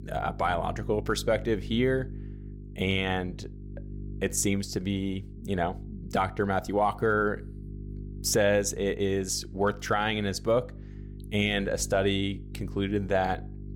uh, biological perspective here and it seems to be you know dr matthew walker says it is worth trying in his book and a study concluded that